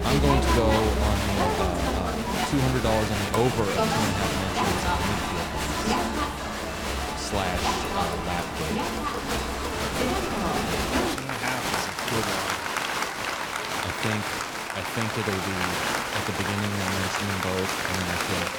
I'm going to go on the uh, uh, two hundred dollars on the over of two and a half mentions of the midfield dance mm. slash uh, Lapgate. Two and a half is a good line. I think I think it'll be at the beginning, they'll mention them both, and then I think